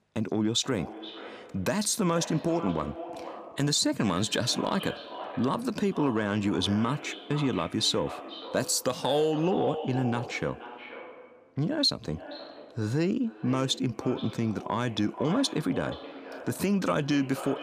and all your strength. That's the most important one. And the second one's just like it. Love the people around you as much as you love yourself. That's the whole law in a nutshell. And you know something? The most important thing that I do almost every day, the thing that I do before